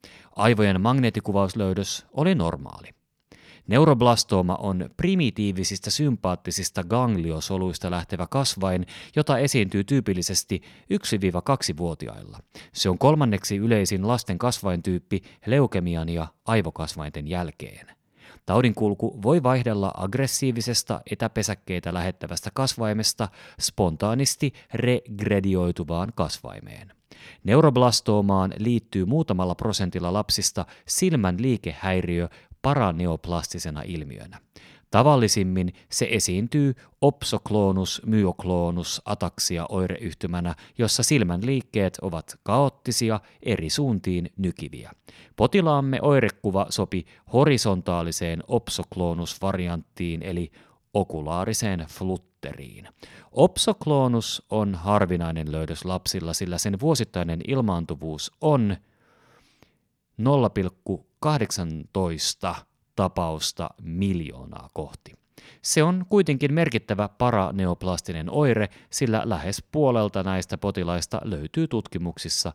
Aivojen magnetikuvauslöydös oli normaali. Neuroblastooma on primitiivisistä sympaattisista gangliosoluista lähtevä kasvain, jota esiintyy tyypillisesti 1-2-vuotiailla. Se on kolmanneksi yleisin lasten kasvaintyyppi leukemian ja aivokasvainten jälkeen. Taudin kulku voi vaihdella aggressiivisesta etäpesäkkeitä lähettävästä kasvaimesta spontaanisti regredioituvaan kasvaimeen. Neuroblastoomaan liittyy muutamalla prosentilla lapsista silmän liikehäiriö paraneoplastisena ilmiönä. Tavallisimmin se esiintyy opsokloonus, myokloonus, ataksia oireyhtymänä, jossa silmän liikkeet ovat kaottisia, eri suuntiin nykiviä. Potilaamme oirekuva sopi horisontaaliseen opsokloonusvarianttiin, eli okulaariseen flutteriin. Opsokloonus on harvinainen löydös lapsilla, sillä sen vuosittainen ilmaantuvuus on 0, 18 tapausta miljoonaa kohti. Se on kuitenkin merkittävä paraneoplastinen oire, sillä lähes puolelta näistä potilaista löytyy tutkimuksissa